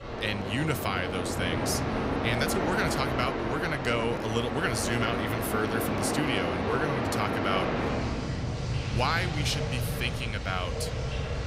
and unify those things. And that's what we're going to talk about. But we're going to go a little, we're going to zoom out even further from the studio and we're going to talk about why we should be thinking about